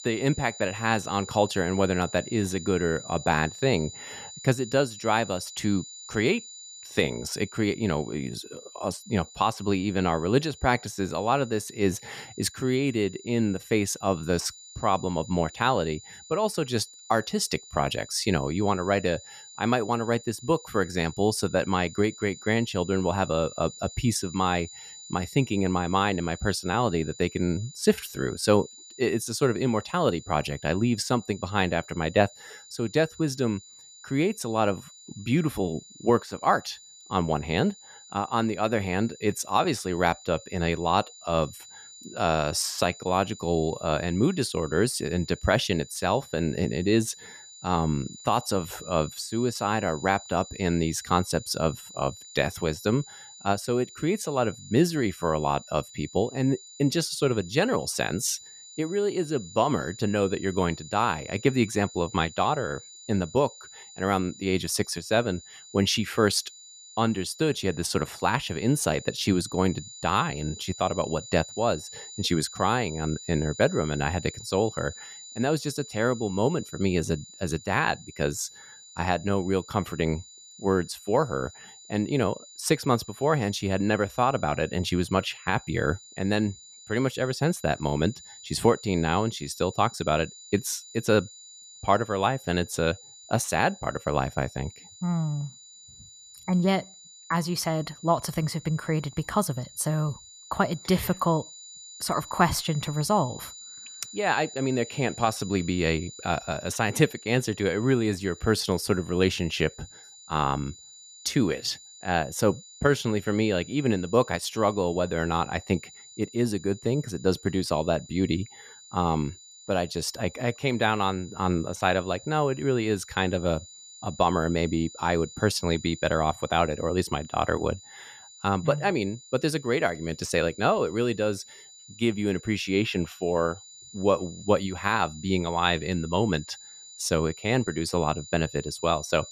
the impact that it has on culture and whether or not that is a good or a bad thing because it does drive us to create things it create you know us, you know possibly even our religious practices a lot of this is is created in the face of this problem of mortality, but also just artistic projects. You know, you want to write a, I might want to write this book, for example, so that my great-great-grandchildren will have a, a, a piece of my my thinking and my mind and my personality that they can sift through. So it's a sort of immortality project. I leave something behind after my death. So death wisdom creates a lot of beautiful works of art on one hand. Uh, on the other hand, it's obviously wrapped up in a lot of uh psychological uh, and mood disorders and depression itself and, and it is um, thoughts of of suicide are wrapped up in these concepts of of death wisdom uh, so it creates a lot of misery for a lot of people and in just sort of a general sense it really is a bummer to know that you're going to die i give the example of my daughter in the book and around the age of six or seven when she first understood she had this sort of flash of insight that she was going to die and she thought about what death was and she was crying on, in her bedroom and I had to console her and that was just a terrible moment for me as a as a dad because I had no real comforting words for her and you know 6 months beforehand she had never thought about it and she was much happier and then pretty much ever since that moment she's 14 now and she still talks about it it's it's a part of her life and it's a a sad part of her life I think mm and yet as you said lots of things have been created because of it so quite a difficult sort of question to resolve yeah i, I mean there can't possibly be a, a, a scientific answer to it it really is your personal sort of relationship um, to it uh, so personally for me like even in the book i struggle whether or not i think it is a good thing because it does produce all that beauty um, but i just I, I came down on on the side of like no it really is kind of a a bummer. Maybe I would personally be better off without it, or at least my daughter would. Um, but mm-hmm. I mean, but there's a great argument to say, like, no, it really does give you an appreciation for what what you have, being alive in the moment. So it can produce a lot of benefit as well. So I